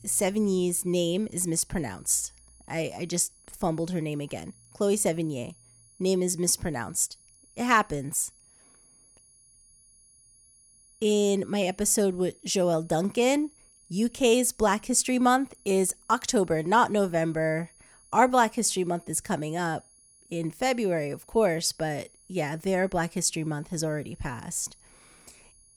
Sevigny's name is mispronounced. I, I just fumbled her name again. Chloe Sevigny, name is mispronounced. It happens. In my episode with Joelle Duncan, UK's Black History Month is October, not November. Our Black History Month is coming up in February, of course, but yeah, their Black History Month has already passed.